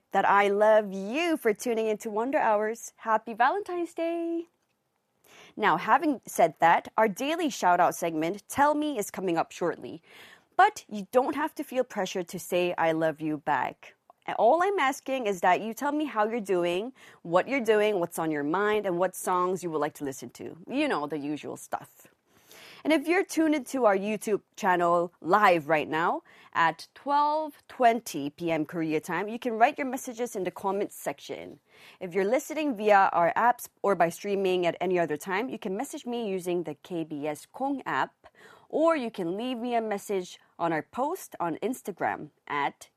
that I love you for tuning into Wonder Hours. Happy Valentine's Day. Now having said that, our daily shout out segment Tell Me is coming up shortly. But you don't have to feel pressured to say I love you back. All I'm asking is that you tell me how you're doing, what you're doing, what's on your mind and what songs you would like to listen to. You know, the usual stuff. And if you're tuned to our YouTube channel live right now at 12:20 p.m. Korea time, you can write your messages in the comments section if you're listening via our apps or by streaming at any other time you can message me using the kbs kong app or you can leave me a message on our post on instagram at